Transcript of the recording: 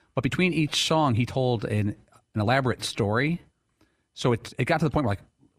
But between each song, he told an an elaborate story. So it it got to the point where like